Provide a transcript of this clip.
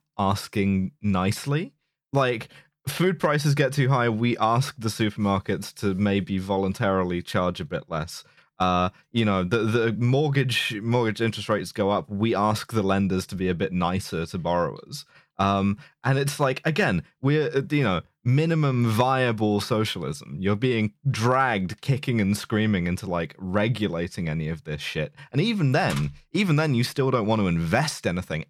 asking nicely like Food prices get too high, we ask the supermarkets to maybe voluntarily charge a bit less. Uh, you know, the, the mortgage mortgage interest rates go up, we ask the lenders to be a bit nicer to borrowers. Um, and it's like, again, we're you know minimum viable socialism. You're being dragged, kicking and screaming into like regulating any of this shit. And even then, even then, you still don't want to invest anything